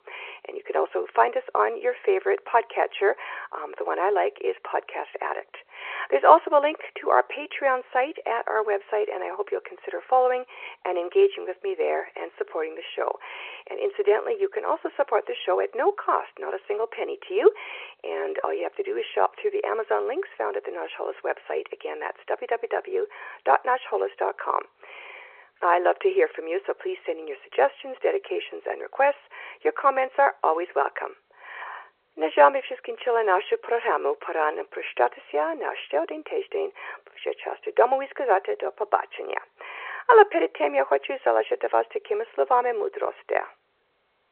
And you can also find us on your favorite podcatcher. Um, the one I like is Podcast Addict. There's also a link. To our Patreon site at our website, and I hope you'll consider following and engaging with me there and supporting the show. And incidentally, you can also support the show at no cost, not a single penny to you. And all you have to do is shop through the Amazon links found at the Nash Holas website. Again, that's www.nashholas.com. I love to hear from you, so please send in your suggestions, dedications, and requests. Your comments are always welcome. Najam, by which is concluded our program, for an instruction on how to do today, which is part of the daily